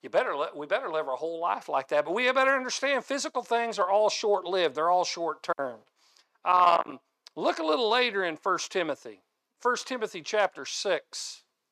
You better let we better live our whole life like that. But we better understand physical things are all short-lived. They're all short-term. Um, look a little later in First Timothy. First Timothy chapter six.